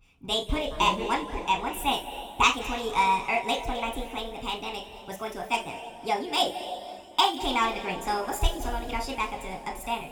They put That's it long, at mm-hmm. one per- at one cent. Back in twenty uh, er, late twenty nineteen, claiming the pandemic was going to affect them. Yo, you made it, and you came out in the green. So what's take you so long to get our shit back up to up to standard?